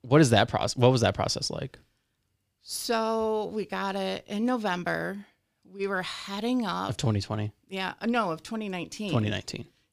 what is that process? What was that process like? So we got it in November. We were heading up. Of 2020. Yeah. No, of 2019.